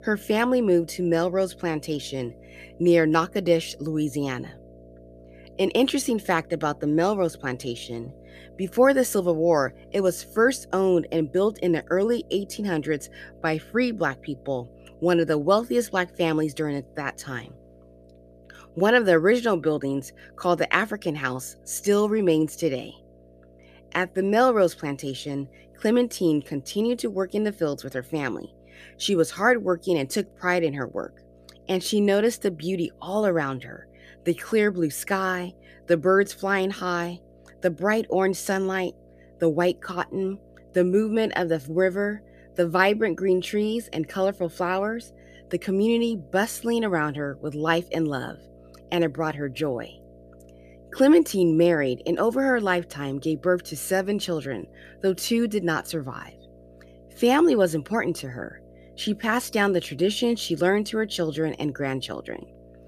her family moved to Melrose Plantation near Natchitoches, Louisiana. An interesting fact about the Melrose Plantation before the Civil War, it was first owned and built in the early 1800s by free Black people, one of the wealthiest Black families during that time. One of the original buildings, called the African House, still remains today. At the Melrose Plantation, Clementine continued to work in the fields with her family. She was hardworking and took pride in her work, and she noticed the beauty all around her. The clear blue sky, the birds flying high, the bright orange sunlight, the white cotton, the movement of the river, the vibrant green trees and colorful flowers, the community bustling around her with life and love, and it brought her joy. Clementine married and over her lifetime gave birth to 7 children, though 2 did not survive. Family was important to her. She passed down the traditions she learned to her children and grandchildren.